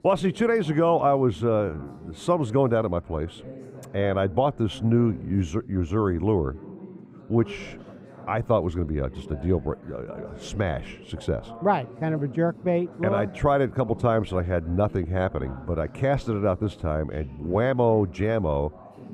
Well, see, two days ago I was uh, the sun was going down at my place, and I bought this new usury lure, which. I thought it was going to be a, just a deal, a, a smash success. Right, kind of a jerk bait lure. And I tried it a couple times, and I had nothing happening. But I casted it out this time, and whammo Jamo